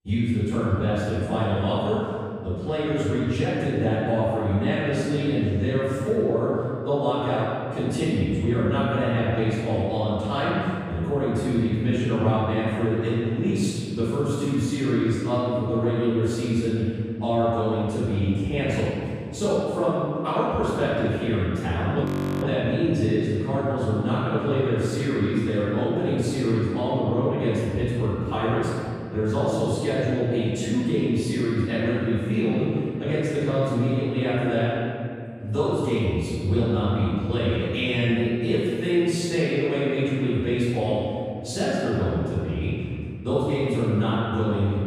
use the term best and final offer. The players rejected that offer unanimously and therefore. The lockout continues. We are not going to have baseball on time. And according to the commissioner, Rob Manfred, at least the first two series of the regular season are going to be canceled. So, from our perspective here in town, what that means is the Cardinals are not going to play their series, their opening series on the road against the Pittsburgh Pirates. There is also scheduled a two game series at Wrigley Field against the Cubs immediately after that. Those games will not be played. And if things stay the way Major League Baseball says they're going to be, those games are not going